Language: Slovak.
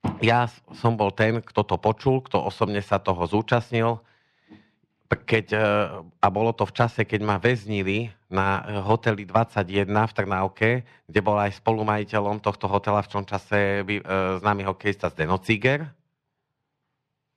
ja som bol ten, kto to počul, kto osobne sa toho zúčastnil, keď, a bolo to v čase, keď ma väznili na hoteli 21 v Trnávke, kde bol aj spolumajiteľom tohto hotela v čom čase známyho hokejista Zdeno Ciger,